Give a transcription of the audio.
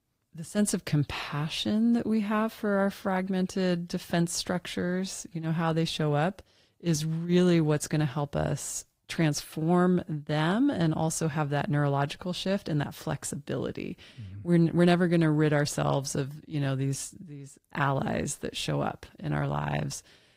the sense of compassion that we have for our fragmented defense structures you know how they show up is really what's going to help us transform them and also have that neurological shift and that flexibility mm-hmm. we're, we're never going to rid ourselves of you know these these allies that show up in our lives